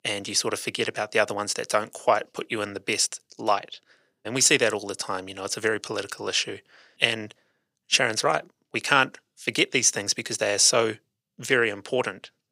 and you sort of forget about the other ones that don't quite put you in the best light. And we see that all the time. You know, it's a very political issue. And Sharon's right. We can't forget these things because they are so very important